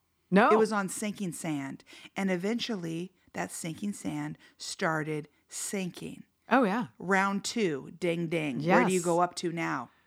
no it was on sinking sand and eventually that sinking sand started sinking oh yeah round two ding ding yes. where do you go up to now